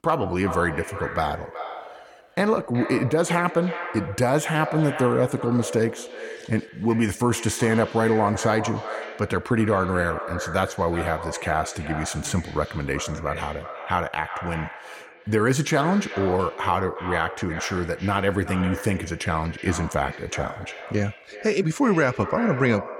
probably a very difficult battle and look it does happen it does happen that there are ethical mistakes and we'll be the first to stand up right alongside you but they're pretty darn rare and so that's why we have this cast to give you some simple recommendations about how to how to act when there is a challenge or how to react to ensure that not everything you think is a challenge is in fact a challenge yeah hey before we wrap up i want to bring up